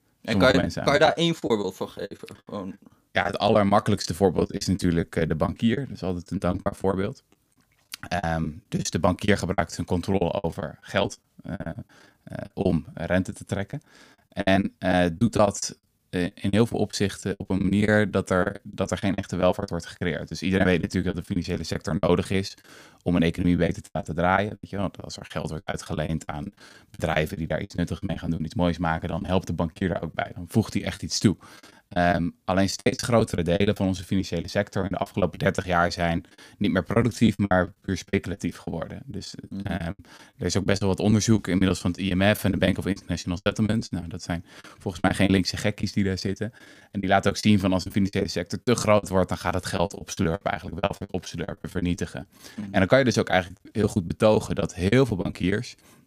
mensen. En kan je, aan kan je daar te... één voorbeeld van geven? Gewoon... Ja, het allermakkelijkste voorbeeld is natuurlijk de bankier. Dat is altijd een dankbaar voorbeeld. Uh, dus de bankier gebruikt zijn controle over geld uh, uh, om rente te trekken. En uh, doet dat... In heel veel opzichten, op een manier dat er, dat er geen echte welvaart wordt gecreëerd. Dus iedereen weet natuurlijk dat de financiële sector nodig is om een economie beter te laten draaien. Weet je, want als er geld wordt uitgeleend aan bedrijven die daar iets nuttigs mee gaan doen, iets moois maken, dan helpt de bankier daar ook bij. Dan voegt hij echt iets toe. Um, alleen steeds grotere delen van onze financiële sector in de afgelopen 30 jaar zijn niet meer productief, maar puur speculatief geworden. Dus um, mm. er is ook best wel wat onderzoek inmiddels van het IMF en de Bank of International Settlements. Nou, dat zijn volgens mij geen linkse gekkies die daar zitten. En die laten ook zien van als een financiële sector te groot wordt, dan gaat het geld opslurpen, eigenlijk wel voor het opslurpen, vernietigen. Mm. En dan kan je dus ook eigenlijk heel goed betogen dat heel veel bankiers,